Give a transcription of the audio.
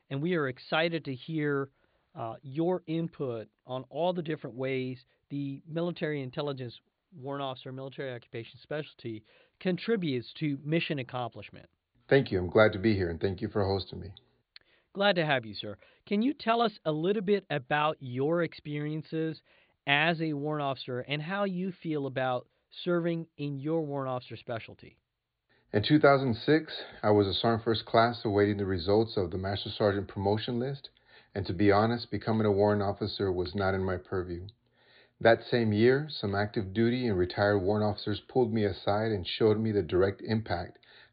and we are excited to hear uh, your input on all the different ways the military intelligence warrant officer military occupation specialty contributes to mission accomplishment. Thank you. I'm glad to be here, and thank you for hosting me. Glad to have you, sir. Can you tell us a little bit about your experiences? As a warrant officer, and how you feel about serving in your warrant officer specialty. In 2006, I was a Sergeant First Class awaiting the results of the Master Sergeant promotion list, and to be honest, becoming a warrant officer was not in my purview. That same year, some active duty and retired warrant officers pulled me aside and showed me the direct impact